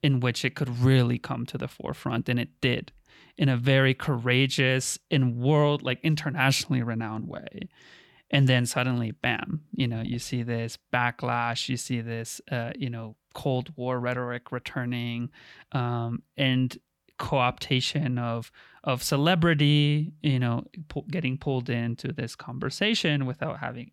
in which it could really come to the forefront. And it did. In a very courageous and world like internationally renowned way. And then suddenly, bam, you know, you see this backlash, you see this, uh, you know, Cold War rhetoric returning um, and co optation of, of celebrity, you know, pu- getting pulled into this conversation without having